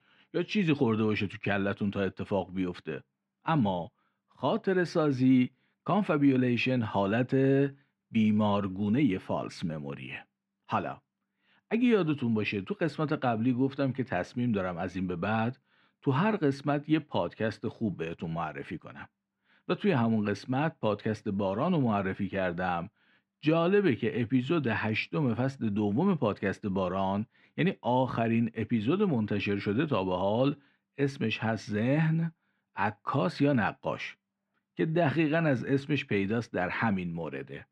یا چیزی خورده باشه تو کلتون تا اتفاق بیفته اما خاطره سازی کانفابیولیشن حالت بیمارگونه ی فالس مموریه حالا اگه یادتون باشه تو قسمت قبلی گفتم که تصمیم دارم از این به بعد تو هر قسمت یه پادکست خوب بهتون معرفی کنم و توی همون قسمت پادکست باران رو معرفی کردم جالبه که اپیزود هشتم فصل دوم پادکست باران یعنی آخرین اپیزود منتشر شده تا به حال اسمش هست ذهن عکاس یا نقاش که دقیقا از اسمش پیداست در همین مورده